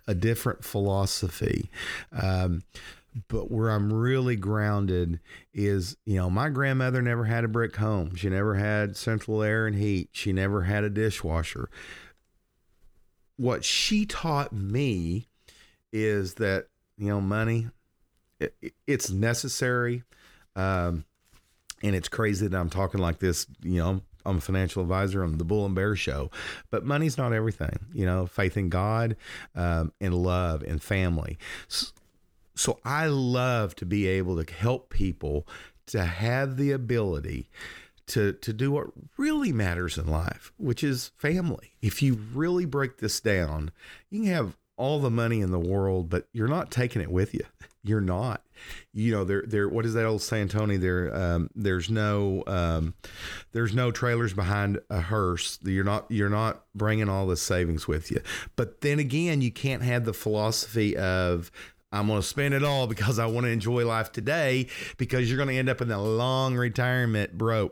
a different philosophy. Um, but where I'm really grounded is you know, my grandmother never had a brick home. She never had central air and heat. She never had a dishwasher. What she taught me is that, you know, money it's necessary um and it's crazy that i'm talking like this you know i'm, I'm a financial advisor on the bull and bear show but money's not everything you know faith in god um, and love and family so i love to be able to help people to have the ability to to do what really matters in life which is family if you really break this down you can have all the money in the world but you're not taking it with you you're not you know there there what is that old saying tony there um there's no um there's no trailers behind a hearse you're not you're not bringing all the savings with you but then again you can't have the philosophy of i'm going to spend it all because i want to enjoy life today because you're going to end up in a long retirement